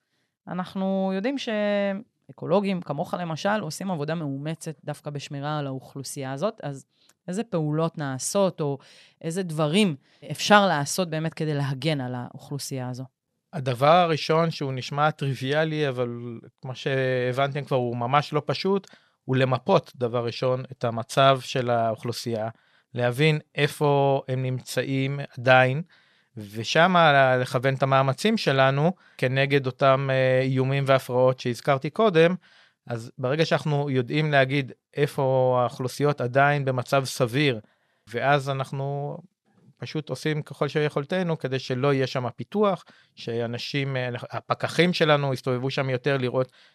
אנחנו יודעים שאקולוגים כמוך, למשל, עושים עבודה מאומצת דווקא בשמירה על האוכלוסייה הזאת, אז... איזה פעולות נעשות, או איזה דברים אפשר לעשות באמת כדי להגן על האוכלוסייה הזו? הדבר הראשון, שהוא נשמע טריוויאלי, אבל מה שהבנתם כבר הוא ממש לא פשוט, הוא למפות, דבר ראשון, את המצב של האוכלוסייה, להבין איפה הם נמצאים עדיין, ושם לכוון את המאמצים שלנו כנגד אותם איומים והפרעות שהזכרתי קודם. אז ברגע שאנחנו יודעים להגיד איפה האוכלוסיות עדיין במצב סביר, ואז אנחנו פשוט עושים ככל שיכולתנו, כדי שלא יהיה שם פיתוח, שאנשים, הפקחים שלנו יסתובבו שם יותר לראות